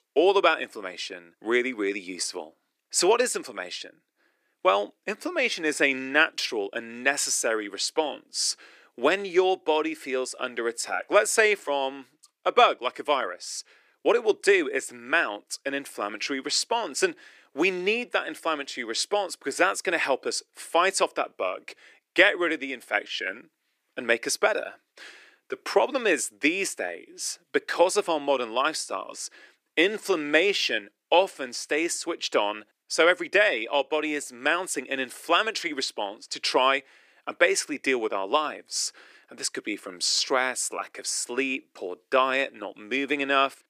all about inflammation really really useful so what is inflammation well inflammation is a natural and necessary response when your body feels under attack let's say from a bug like a virus what it will do is mount an inflammatory response and we need that inflammatory response because that's going to help us fight off that bug, get rid of the infection, and make us better. The problem is these days, because of our modern lifestyles, inflammation often stays switched on. So every day, our body is mounting an inflammatory response to try and basically deal with our lives. And this could be from stress, lack of sleep, poor diet, not moving enough,